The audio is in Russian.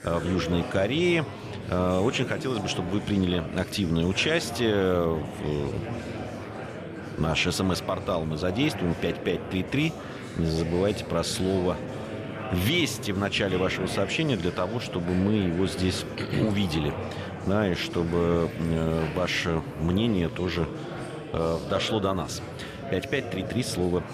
в Южной Корее. Очень хотелось бы, чтобы вы приняли активное участие. В наш смс-портал мы задействуем, 5533. Не забывайте про слово вести в начале вашего сообщения для того чтобы мы его здесь увидели да и чтобы ваше мнение тоже дошло до нас пять пять три три слова